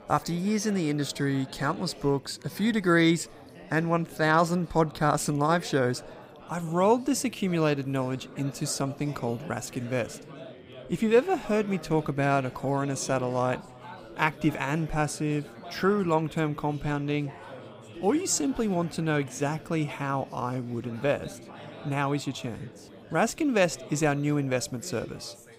After years in the industry, countless books, a few degrees, and 1,000 podcasts and live shows, I've rolled this accumulated knowledge into something called Rask Invest. If you've ever heard me talk about a core and a satellite, active and passive, true long term compounding, or you simply want to know exactly how I would invest, now is your chance. Rask Invest is our new investment service